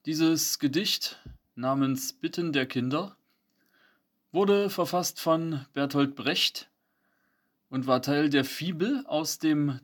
Dieses Gedicht namens Bitten der Kinder wurde verfasst von Bertolt Brecht und war Teil der Fibel aus dem